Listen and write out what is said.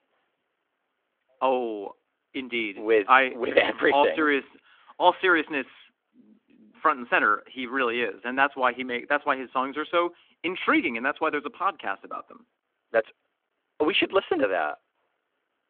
Oh, Indeed, with I, with everything, all, serious, all seriousness, front and center, he really is, and that's why he make That's why his songs are so intriguing, and that's why there's a podcast about them. That's we should listen to that.